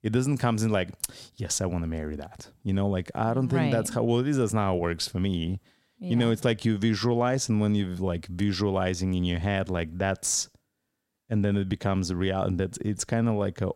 It doesn't come in like, Yes, I want to marry that. You know, like I don't think right. that's how well it is, that's how it works for me. Yeah. You know, it's like you visualize and when you've like visualizing in your head, like that's and then it becomes a real, and that it's kind of like an